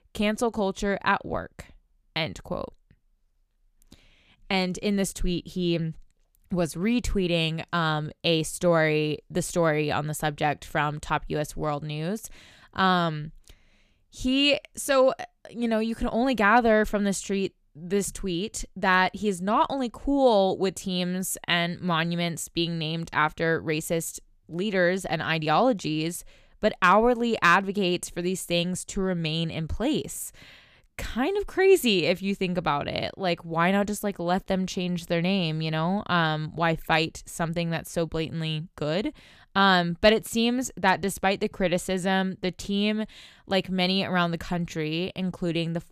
cancel culture at work end quote and in this tweet he was retweeting um a story, the story on the subject from top US World News. Um he so, you know, you can only gather from this street this tweet that he is not only cool with teams and monuments being named after racist leaders and ideologies, but hourly advocates for these things to remain in place kind of crazy if you think about it like why not just like let them change their name you know um why fight something that's so blatantly good um but it seems that despite the criticism the team like many around the country including the